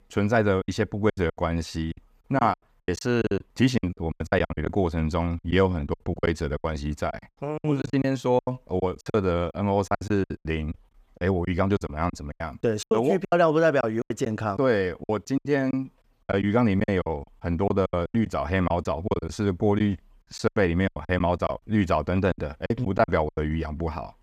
存在着一些不规则的关系。那也是提醒我们在养鱼的过程中，也有很多不规则的关系在。嗯，不是今天说我测的 NO3 4零，诶、欸，我鱼缸就怎么样怎么样？对，数据漂亮不代表鱼会健康。呃、对我今天呃鱼缸里面有很多的绿藻、黑毛藻，或者是过滤。设备里面有黑毛藻、绿藻等等的，哎、欸，不代表我的鱼养不好